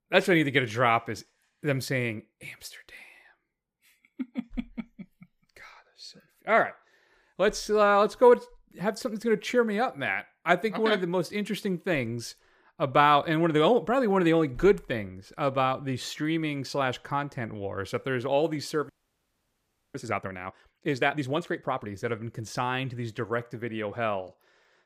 That's what I need to get a drop is them saying Amsterdam. All right, let's, uh, let's go with have something that's going to cheer me up, Matt. I think okay. one of the most interesting things about, and one of the only, probably one of the only good things about the streaming slash content wars, that there's all these services out there now, is that these once great properties that have been consigned to these direct-to-video hell,